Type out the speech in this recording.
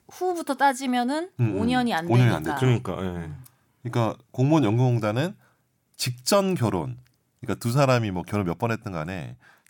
후, 후부터 따지면은 음, 5년이 안되니 그러니까 예. 음. 그러니까 공무원 연금공단은 직전 결혼 그러니까 두 사람이 뭐 결혼 몇번 했든간에